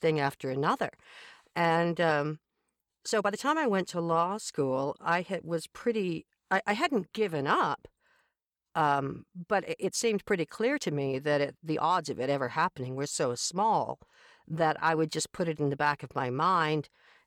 thing after another. And um, so by the time I went to law school, I had, was pretty i hadn't given up um, but it seemed pretty clear to me that it, the odds of it ever happening were so small that i would just put it in the back of my mind